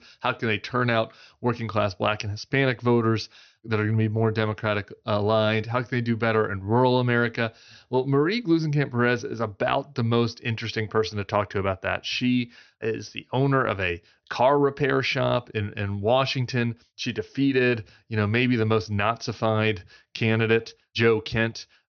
How can they turn out working class black and Hispanic voters? That are going to be more democratic aligned? How can they do better in rural America? Well, Marie Glusenkamp Perez is about the most interesting person to talk to about that. She is the owner of a car repair shop in, in Washington. She defeated, you know, maybe the most Nazified candidate joe kent,